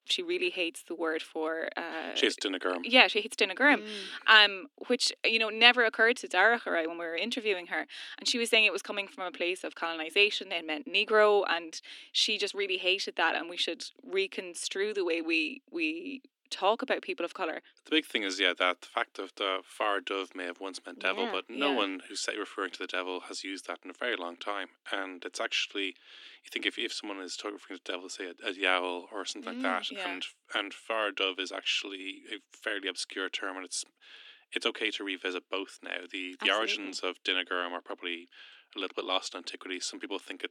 she really hates the word for. Uh, she hates dinagram. Yeah, she hates dinagram, mm. Um, which you know never occurred to Dara or I when we were interviewing her, and she was saying it was coming from a place of colonization and meant "negro," and she just really hated that, and we should reconstrue the way we we. Talk about people of color. The big thing is, yeah, that the fact of the far dove may have once meant devil, yeah, but no yeah. one who's say referring to the devil has used that in a very long time. And it's actually, you think if, if someone is talking to the devil, say a, a yowl or something mm, like that, yeah. and, and far dove is actually a fairly obscure term, and it's it's okay to revisit both now. The the Absolutely. origins of dinagurum are probably a little bit lost in antiquity. Some people think